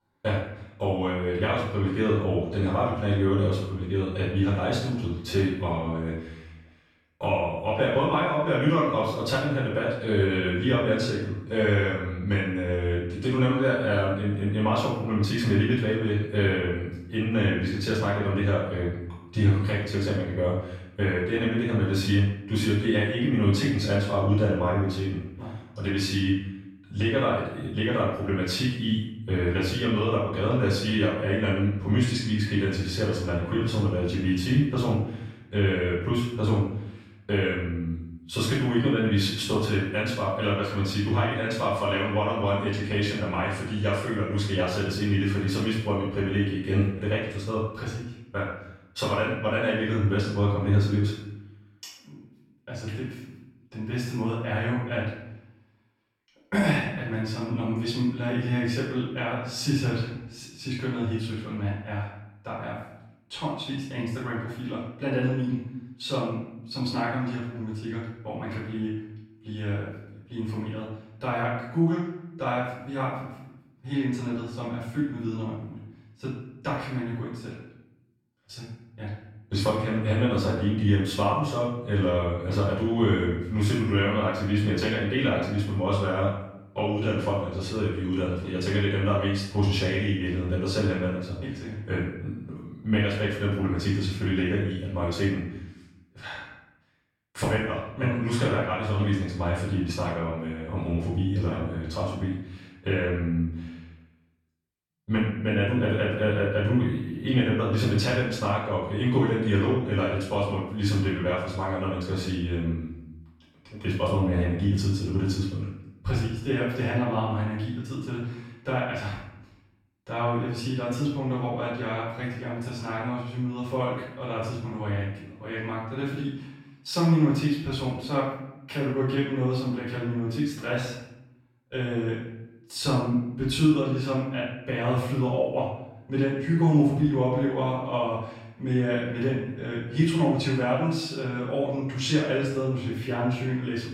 Ja, og øh, jeg er jo så privilegeret, og den her radiokanal i øvrigt er jo så privilegeret, at vi har dig i studiet til at øh, og oplærer både mig og oplærer lytteren og, og tage den her debat øh, lige op i ansigtet. Øh, men øh, det du nævnte der er en, en, en meget sjov problematik, som jeg lige vil dvæle ved, øh, inden øh, vi skal til at snakke lidt om det her, øh, de her konkrete tiltag, man kan gøre. Øh, det er nemlig det her med, at det siger. du siger, at det er ikke minoritetens ansvar at uddanne majoriteten. Nej. Og det vil sige, ligger der, et, ligger der en problematik i, øh, lad os sige, at jeg møder dig på gaden, lad os sige, at jeg på en eller anden på mystisk vis kan identificere dig som værende queer-person eller LGBT-person, øh, plus-person, Øhm, så skal du ikke nødvendigvis stå til ansvar, eller hvad skal man sige, du har ikke et ansvar for at lave en one-on-one education af mig, fordi jeg føler, at nu skal jeg sættes ind i det, fordi så misbruger jeg mit privilegie igen. Er det rigtigt forstået? Præcis. Ja. Så hvordan, hvordan er i virkeligheden den bedste måde at komme det her til livs? Altså, det, den bedste måde er jo, at at man som, når man, hvis man lader, i det her eksempel, er sidst kønnet et helt er der er tonsvis af Instagram-profiler, blandt andet min, som som snakker om de her problematikker, hvor man kan blive, blive, blive, informeret. Der er Google, der er, vi har hele internettet, som er fyldt med viden om alt muligt. Så der kan man jo gå ind selv. Så, ja. Hvis folk henvender sig i din DM, svarer du så? Eller, altså, er du, øh, nu siger du, at du laver noget aktivisme. Jeg tænker, en del af aktivisme må også være at uddanne folk, der er interesseret i at blive uddannet. Fordi jeg tænker, det er dem, der er mest potentiale i virkeligheden. Dem, der selv henvender sig. Helt øh, med respekt for den problematik, der selvfølgelig ligger i, at majoriteten forventer, at mm. nu skal der være gratis undervisning til mig, fordi vi snakker om, øh, om homofobi eller ja. øh, transfobi. Øhm, men men er, du, er, er, er, er du en af dem, der ligesom vil tage den snak og indgå i den dialog, eller er det et spørgsmål, ligesom det vil være for så mange andre mennesker at sige, øhm, det, det er et spørgsmål om, at jeg har energi og tid til det på det tidspunkt? Præcis, det, er, det handler meget om at have energi og tid til det. Der, er, altså, der er jo, Jeg vil sige, der er tidspunkter, hvor at jeg er rigtig gerne vil tage snakken, også hvis jeg møder folk, og der er tidspunkter, hvor jeg ikke gider, hvor jeg ikke magter det, fordi som minoritetsperson, så kan du gå igennem noget, som bliver kaldt minoritetsstress, øh, som betyder ligesom, at bæret flyder over med den hyggehomofobi, du oplever, og med, med den øh, heteronormative verdensorden, øh, du ser alle steder, nu ser fjernsyn, læser